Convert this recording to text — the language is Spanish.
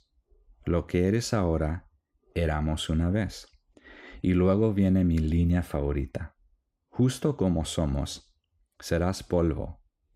Lo que eres ahora, éramos una vez. Y luego viene mi línea favorita. Justo como somos, serás polvo.